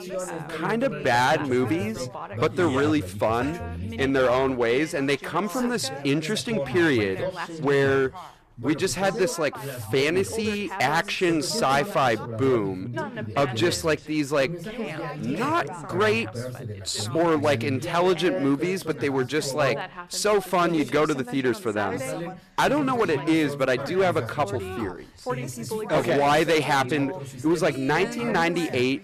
kind of bad movies. But they're yeah. really fun in their own ways. And they come from this interesting period where we just had this like fantasy action sci fi boom of just like these like not great or like intelligent movies, but they were just like so fun. You'd go to the theaters for them. I don't know what it is, but I do have a couple theories okay. of why they happened. It was like 1998